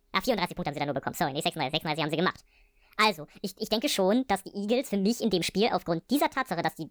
Ah, 34 Punkte haben sie da nur bekommen. Sorry, nicht 36. 36 haben sie gemacht. Also, ich, ich denke schon, dass die Eagles für mich in dem Spiel aufgrund dieser Tatsache, dass die